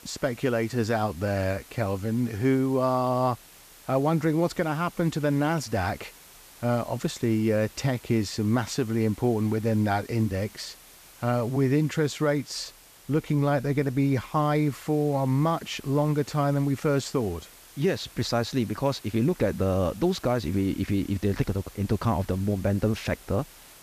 speculators out there, Kelvin, who are, are wondering what's going to happen to the Nasdaq. Uh, obviously, uh, tech is massively important within that index, uh, with interest rates looking like they're going to be high for a much longer time than we first thought. Yes, precisely because if you look at the those guys if, we, if, we, if they take a look into account of the momentum factor